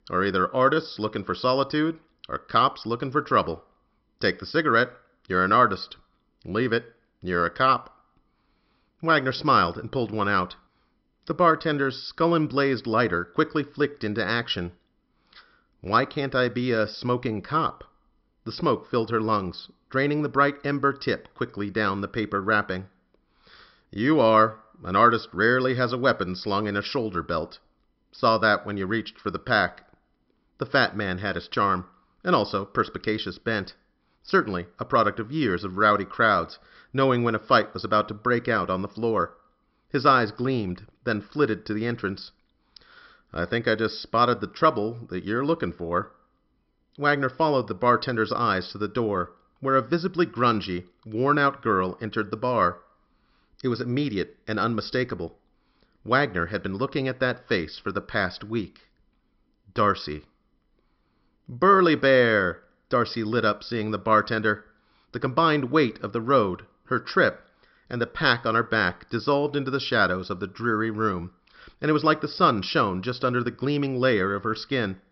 are either artists looking for solitude or cops looking for trouble. take the cigarette. you're an artist. leave it. you're a cop." wagner smiled and pulled one out. the bartender's skull and blazed lighter quickly flicked into action. "why can't i be a smoking cop?" the smoke filled her lungs, draining the bright ember tip quickly down the paper wrapping. "you are an artist rarely has a weapon slung in a shoulder belt saw that when you reached for the pack the fat man had his charm and also perspicacious bent certainly a product of years of rowdy crowds knowing when a fight was about to break out on the floor his eyes gleamed then flitted to the entrance i think i just spotted the trouble that you're looking for wagner followed the bartender's eyes to the door where a visibly grungy worn-out girl entered the bar it was immediate and unmistakable. Wagner had been looking at that face for the past week Darcy. Burly Bear! Darcy lit up, seeing the bartender. The combined weight of the road, her trip, and the pack on her back dissolved into the shadows of the dreary room, and it was like the sun shone just under the gleaming layer of her skin.